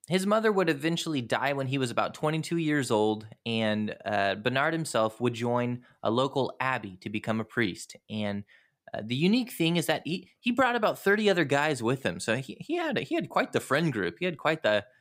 his mother would eventually die when he was about 22 years old, and uh, Bernard himself would join a local abbey to become a priest. And uh, the unique thing is that he, he brought about 30 other guys with him. So he, he had a, he had quite the friend group, he had quite the,